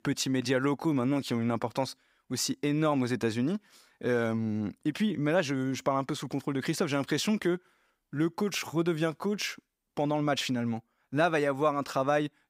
petits médias locaux maintenant qui ont une importance aussi énorme aux États-Unis. Euh, et puis, mais là, je, je parle un peu sous le contrôle de Christophe. J'ai l'impression que le coach redevient coach pendant le match finalement. Là, va y avoir un travail